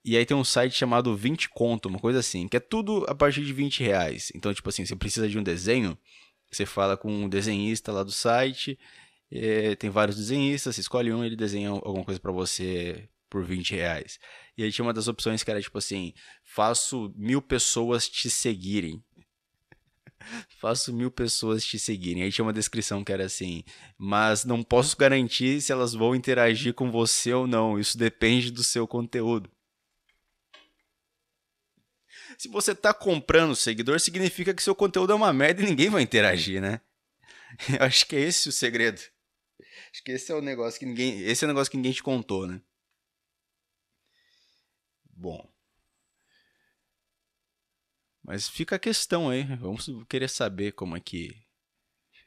e aí tem um site chamado 20 Conto, uma coisa assim, que é tudo a partir de 20 reais. Então, tipo assim, você precisa de um desenho, você fala com um desenhista lá do site, é, tem vários desenhistas, você escolhe um ele desenha alguma coisa para você por 20 reais. E aí tinha uma das opções que era tipo assim, faço mil pessoas te seguirem. Faço mil pessoas te seguirem. Aí tinha uma descrição que era assim. Mas não posso garantir se elas vão interagir com você ou não. Isso depende do seu conteúdo. Se você tá comprando seguidor, significa que seu conteúdo é uma merda e ninguém vai interagir, né? Eu acho que é esse o segredo. Acho que esse é o negócio que ninguém. Esse é o negócio que ninguém te contou, né? Bom mas fica a questão aí vamos querer saber como é que